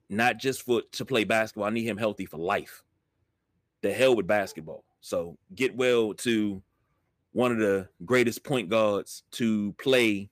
not just for to play basketball I need him healthy for life the hell with basketball so get well to one of the greatest point guards to play